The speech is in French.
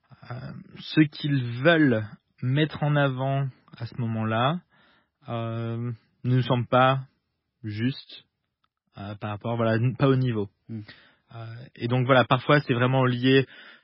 euh, ce qu'ils veulent mettre en avant à ce moment-là euh, ne nous semble pas juste euh, par rapport, voilà, pas au niveau. Mm. Euh, et donc voilà, parfois c'est vraiment lié